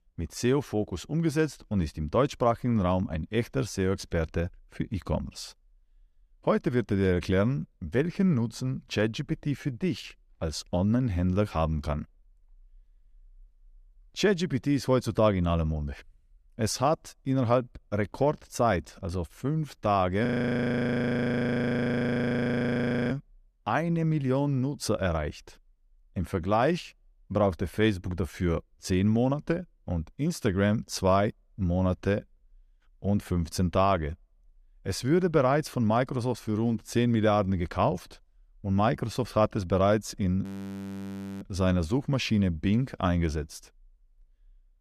mit SEO-Fokus umgesetzt und ist im deutschsprachigen Raum ein echter SEO-Experte für E-Commerce. Heute wird er dir erklären, welchen Nutzen ChatGPT für dich als Online-Händler haben kann. ChatGPT ist heutzutage in aller Munde. Es hat innerhalb Rekordzeit, also fünf Tage, eine Million Nutzer erreicht. Im Vergleich brauchte Facebook dafür 10 Monate und Instagram 2 Monate und 15 Tage. Es wurde bereits von Microsoft für rund 10 Milliarden gekauft und Microsoft hat es bereits in seiner Suchmaschine Bing eingesetzt.